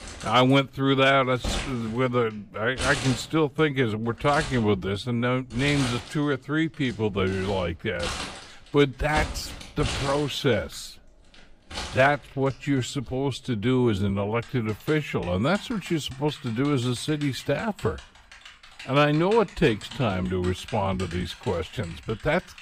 I went through that. As, a, I, I can still think, as we're talking about this, and the names of two or three people that are like that. But that's the process. That's what you're supposed to do as an elected official, and that's what you're supposed to do as a city staffer. And I know it takes time to respond to these questions, but that's,